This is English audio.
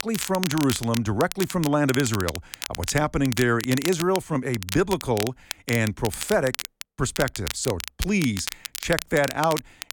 from jerusalem directly from the land of israel of what's happening there in israel from a biblical and prophetic Perspective. So please check that out.